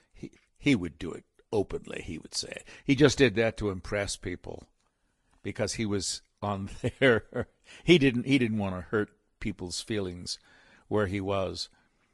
he would do it openly he would say he just did that to impress people because he was on there he didn't he didn't want to hurt people's feelings where he was